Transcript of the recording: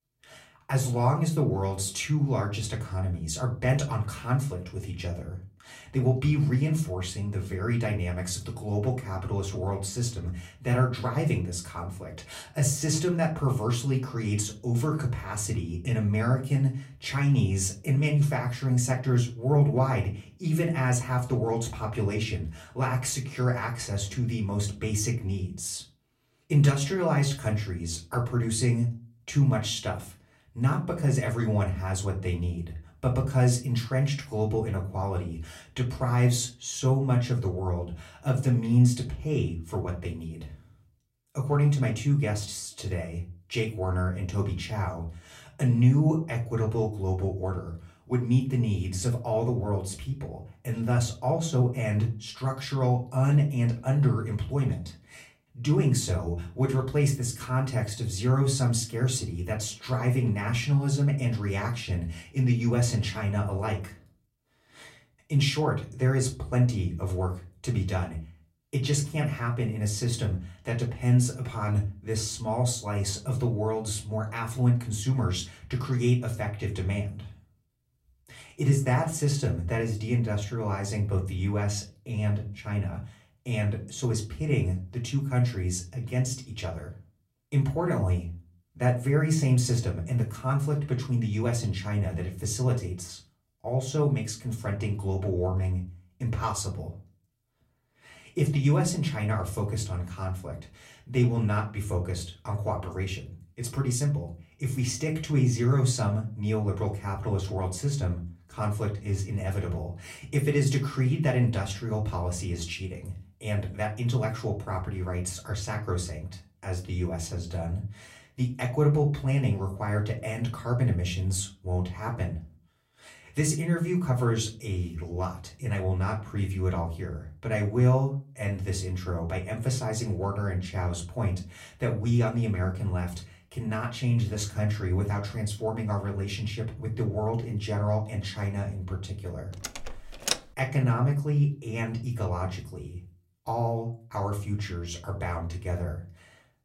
As long as the world's two largest economies are bent on conflict with each other, they will be reinforcing the very dynamics of the global capitalist world system that are driving this conflict, a system that perversely creates overcapacity in American, Chinese, and manufacturing sectors worldwide, even as half the world's population lacks secure access to the most basic needs. Industrialized countries are producing too much stuff not because everyone has what they need, but because entrenched global inequality deprives so much of the world of the means to pay for what they need. According to my two guests today, Jake Werner and Toby Chow, a new equitable global order would meet the needs of all the world's people and thus also end structural un- and underemployment. Doing so would replace this context of zero sum scarcity that's driving nationalism and reaction in the US and China alike. In short, there is plenty of work to be done. It just can't happen in a system that depends upon this small slice of the world's more affluent consumers to create effective demand. It is that system that is deindustrializing both the US and China. And so is pitting the two countries against each other. Importantly, that very same system and the conflict between the US and China that it facilitates also makes confronting global warming impossible. If the US and China are focused on conflict, they will not be focused on cooperation. It's pretty simple. If we stick to a zero sum neoliberal capitalist world system, conflict is inevitable. If it is decreed that industrial policy is cheating, and that intellectual property rights are sacrosanct, as the US has done, the equitable planning required to end carbon emissions won't happen. This interview covers a lot, and I will not preview it all here, but I will end this intro by emphasizing Warner and Chow's point that we on the American left cannot change this country without transforming our relationship with the world in general and China in particular. Economically and ecologically, all our futures are bound together.